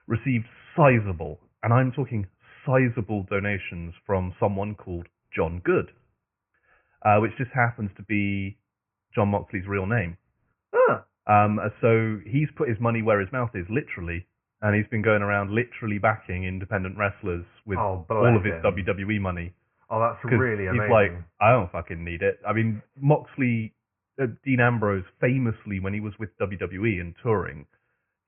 received sizable and i'm talking sizable donations from someone called john Good, uh, which just happens to be john moxley's real name huh. um, so he's put his money where his mouth is literally and he's been going around literally backing independent wrestlers with oh, all of his him. wwe money Oh that's really amazing. He's like I don't fucking need it. I mean Moxley uh, Dean Ambrose famously when he was with WWE and touring